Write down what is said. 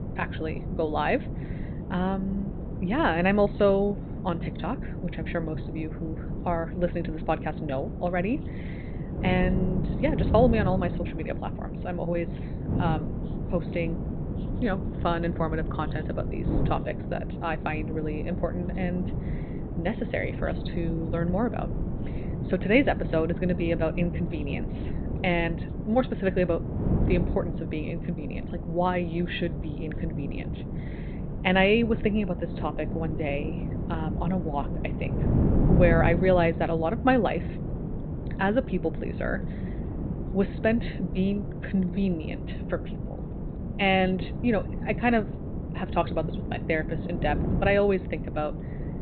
actually go live, um, yeah, and I'm also on TikTok, which I'm sure most of you who are listening to this podcast know already. And yeah, just follow me on all my social media platforms. I'm always um, posting, you know, fun, informative content about these topics that I find really important and necessary for us to learn more about. So today's episode is going to be about inconvenience and more specifically about the importance of being inconvenient like why you should be inconvenient and i was thinking about this topic one day um, on a walk i think where i realized that a lot of my life as a people pleaser was spent being convenient for people and you know i kind of have talked about this with my therapist in depth but i always think about